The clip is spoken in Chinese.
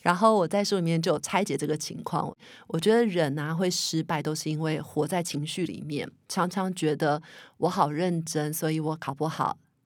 然后我在书里面就有拆解这个情况，我觉得人啊会失败，都是因为活在情绪里面，常常觉得我好认真，所以我考不好。